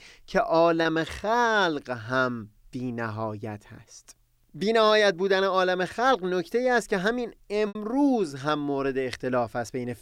که عالم خلق هم بی نهایت هست بی نهایت بودن عالم خلق نکته ای است که همین امروز هم مورد اختلاف است بین